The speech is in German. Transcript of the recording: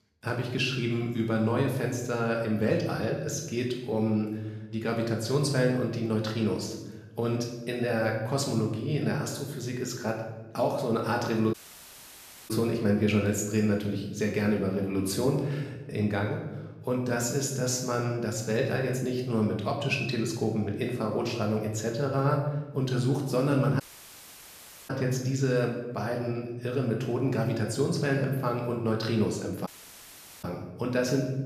habe ich geschrieben über neue Fenster im Weltall. Es geht um die Gravitationswellen und die Neutrinos und in der Kosmologie in der Astrophysik ist gerade auch so eine Art Revolution, ich meine, wir Journalisten reden natürlich sehr gerne über Revolution in Gange. Und das ist, dass man das Weltall jetzt nicht nur mit optischen Teleskopen, mit Infrarotstrahlung etc. untersucht, sondern man hat jetzt diese beiden irren Methoden Gravitationswellen und Neutrinos empfangen. Und das sind